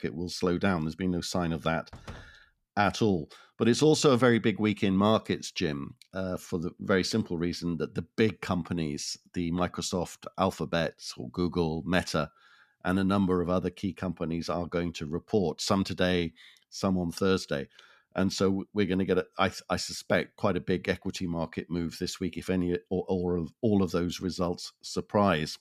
will slow down. There's been no sign of that at all. But it's also a very big week in markets, Jim, uh, for the very simple reason that the big companies, the Microsoft, Alphabets, or Google, Meta, and a number of other key companies, are going to report, some today, some on Thursday. And so we're going to get, a, I, I suspect, quite a big equity market move this week, if any, or, or of, all of those results surprise.